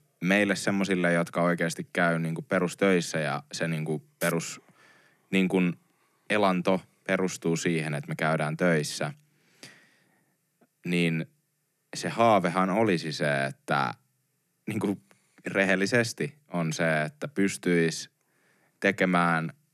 meille semmoisille, jotka oikeasti käy niin kuin perustöissä ja se niin kuin perus, niin kuin elanto perustuu siihen, että me käydään töissä, niin se haavehan olisi se, että niin kuin rehellisesti on se, että pystyis tekemään